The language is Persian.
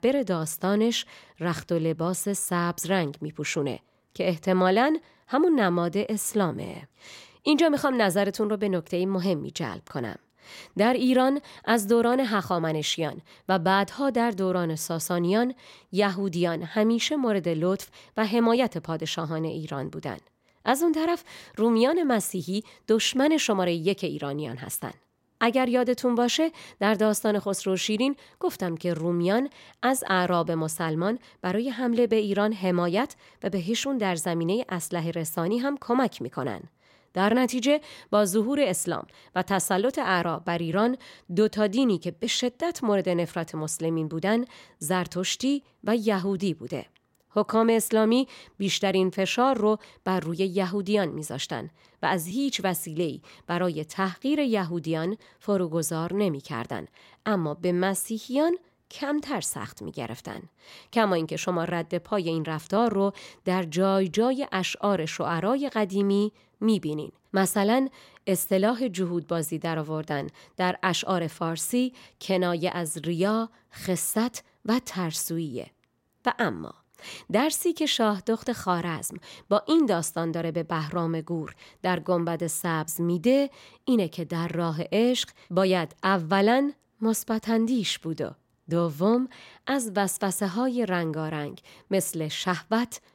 داستانش رخت و لباس سبز رنگ میپوشونه که احتمالا همون نماد اسلامه اینجا میخوام نظرتون رو به نکته مهمی جلب کنم در ایران از دوران حخامنشیان و بعدها در دوران ساسانیان یهودیان همیشه مورد لطف و حمایت پادشاهان ایران بودند از اون طرف رومیان مسیحی دشمن شماره یک ایرانیان هستند اگر یادتون باشه در داستان خسرو شیرین گفتم که رومیان از اعراب مسلمان برای حمله به ایران حمایت و بهشون در زمینه اسلحه رسانی هم کمک میکنن. در نتیجه با ظهور اسلام و تسلط اعراب بر ایران دو تا دینی که به شدت مورد نفرت مسلمین بودند زرتشتی و یهودی بوده حکام اسلامی بیشترین فشار رو بر روی یهودیان میذاشتن و از هیچ وسیله‌ای برای تحقیر یهودیان فروگذار نمیکردن اما به مسیحیان کمتر سخت می‌گرفتند. کما اینکه شما رد پای این رفتار رو در جای جای اشعار شعرای قدیمی می بینین، مثلا اصطلاح جهود بازی در آوردن در اشعار فارسی کنایه از ریا، خصت و ترسویه. و اما درسی که شاه دخت خارزم با این داستان داره به بهرام گور در گنبد سبز میده اینه که در راه عشق باید اولا مثبتندیش بود و دوم از وسوسه‌های های رنگارنگ مثل شهوت